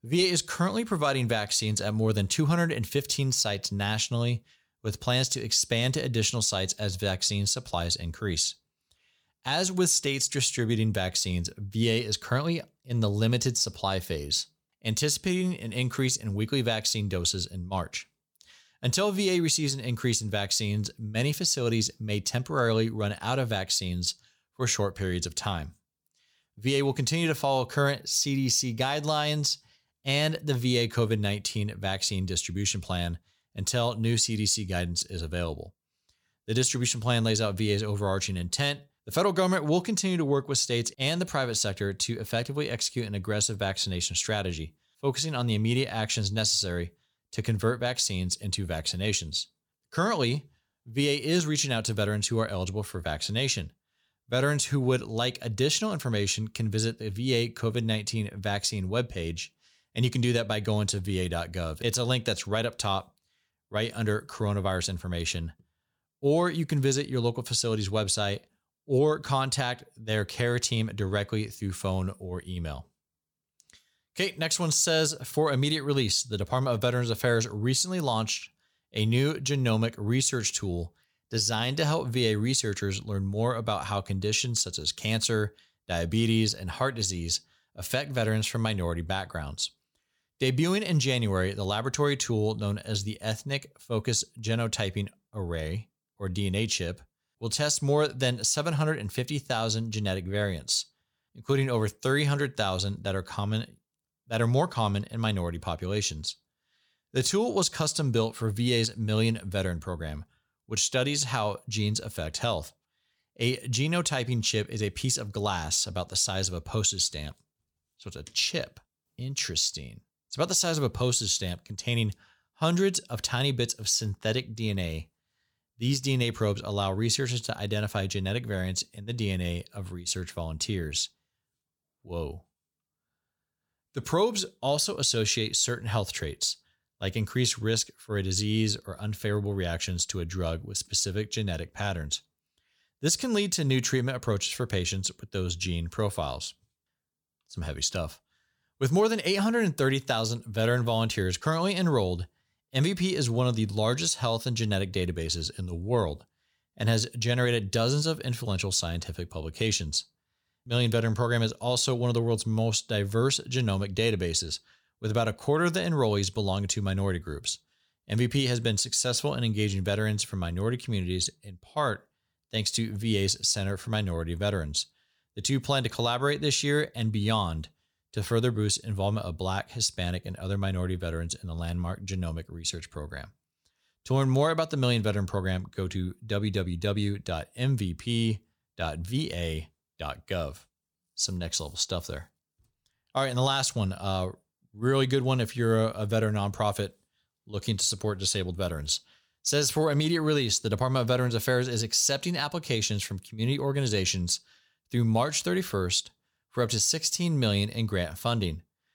VA is currently providing vaccines at more than 215 sites nationally. With plans to expand to additional sites as vaccine supplies increase. As with states distributing vaccines, VA is currently in the limited supply phase, anticipating an increase in weekly vaccine doses in March. Until VA receives an increase in vaccines, many facilities may temporarily run out of vaccines for short periods of time. VA will continue to follow current CDC guidelines and the VA COVID 19 vaccine distribution plan. Until new CDC guidance is available. The distribution plan lays out VA's overarching intent. The federal government will continue to work with states and the private sector to effectively execute an aggressive vaccination strategy, focusing on the immediate actions necessary to convert vaccines into vaccinations. Currently, VA is reaching out to veterans who are eligible for vaccination. Veterans who would like additional information can visit the VA COVID 19 vaccine webpage, and you can do that by going to va.gov. It's a link that's right up top. Right under coronavirus information. Or you can visit your local facility's website or contact their CARE team directly through phone or email. Okay, next one says For immediate release, the Department of Veterans Affairs recently launched a new genomic research tool designed to help VA researchers learn more about how conditions such as cancer, diabetes, and heart disease affect veterans from minority backgrounds. Debuting in January, the laboratory tool known as the Ethnic Focus Genotyping Array, or DNA chip, will test more than 750,000 genetic variants, including over 300,000 that are, common, that are more common in minority populations. The tool was custom built for VA's Million Veteran Program, which studies how genes affect health. A genotyping chip is a piece of glass about the size of a postage stamp. So it's a chip. Interesting. It's about the size of a postage stamp containing hundreds of tiny bits of synthetic DNA. These DNA probes allow researchers to identify genetic variants in the DNA of research volunteers. Whoa. The probes also associate certain health traits, like increased risk for a disease or unfavorable reactions to a drug with specific genetic patterns. This can lead to new treatment approaches for patients with those gene profiles. Some heavy stuff. With more than 830,000 veteran volunteers currently enrolled, MVP is one of the largest health and genetic databases in the world and has generated dozens of influential scientific publications. Million Veteran Program is also one of the world's most diverse genomic databases, with about a quarter of the enrollees belonging to minority groups. MVP has been successful in engaging veterans from minority communities in part thanks to VA's Center for Minority Veterans. The two plan to collaborate this year and beyond to further boost involvement of black hispanic and other minority veterans in the landmark genomic research program. To learn more about the Million Veteran Program, go to www.mvp.va.gov. Some next level stuff there. All right, and the last one, a really good one if you're a veteran nonprofit looking to support disabled veterans. It says for immediate release, the Department of Veterans Affairs is accepting applications from community organizations through March 31st. For up to 16 million in grant funding